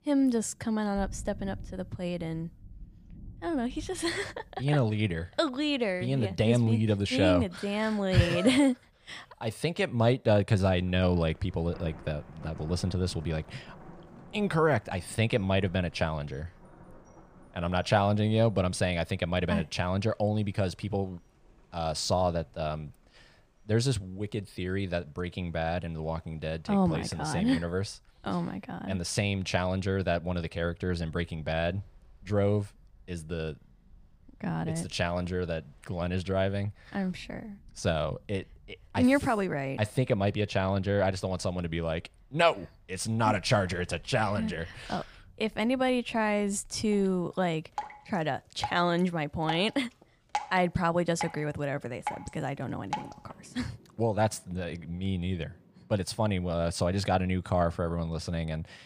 him just coming on up, stepping up to the plate and I don't know, he's just Being a leader. A leader. Being yeah, the damn lead of the being show. Being a damn lead. I think it might uh, cause I know like people like that, that will listen to this will be like incorrect. I think it might have been a challenger. And I'm not challenging you, but I'm saying I think it might have been I, a challenger only because people uh saw that um there's this wicked theory that breaking bad and the walking dead take oh place in the same universe. Oh my god. And the same challenger that one of the characters in Breaking Bad drove is the Got it. it's the challenger that Glenn is driving. I'm sure. So it, it And I th- you're probably right. I think it might be a challenger. I just don't want someone to be like, No, it's not a charger, it's a challenger. Oh. if anybody tries to like try to challenge my point, I'd probably disagree with whatever they said because I don't know anything about cars. well, that's the, me neither. But it's funny. Uh, so I just got a new car for everyone listening, and